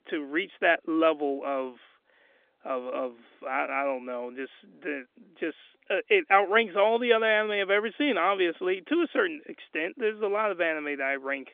to reach that level of of of I, I don't know just the just uh, it outranks all the other anime I've ever seen obviously to a certain extent there's a lot of anime that I rank